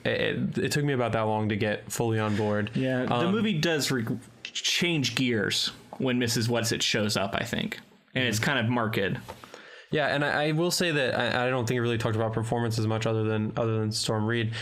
it it, it took me about that long to get fully on board yeah the um, movie does re- change gears when mrs. What's-It shows up i think. And mm-hmm. it's kind of market, Yeah. And I, I will say that I, I don't think it really talked about performance as much other than, other than Storm Reed.